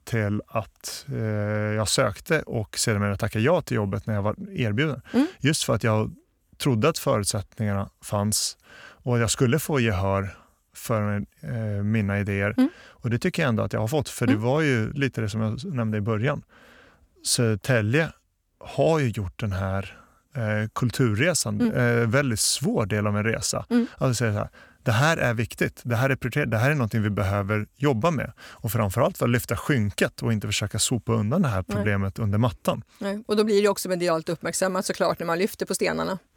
till att eh, jag sökte och att tacka ja till jobbet när jag var erbjuden. Mm. Just för att jag trodde att förutsättningarna fanns och att jag skulle få gehör för eh, mina idéer. Mm. Och det tycker jag ändå att jag har fått, för mm. det var ju lite det som jag nämnde i början. så Tälje har ju gjort den här eh, kulturresan, mm. en eh, väldigt svår del av en resa. Mm. Alltså så här, det här är viktigt, det här är viktigt det här är någonting vi behöver jobba med. Och framförallt för att lyfta skynket och inte försöka sopa undan det här problemet Nej. under mattan. Nej. Och då blir det också medialt uppmärksammat såklart när man lyfter på stenarna.